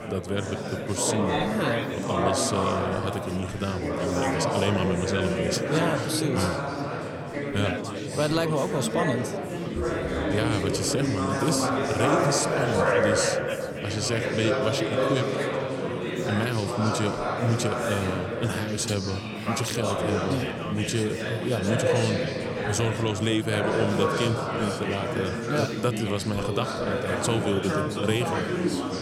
daadwerkelijk te pursuuen. Ja, ja. Want anders uh, had ik het niet gedaan, want uh, ik was alleen maar met mezelf bezig. Ja, precies. Ja. Ja. Maar het lijkt me ook wel spannend. Ja, wat je zegt, man. Het is reten spannend. Dus als je zegt, ben je, was je equipped? In mijn hoofd moet je, moet je uh, een huis hebben, moet je geld hebben, ja. moet, je, uh, ja, moet je gewoon. Een zorgeloos leven hebben om dat kind in te laten. Ja. Dat, dat was mijn gedachte altijd. Zo wilde ik het regelen.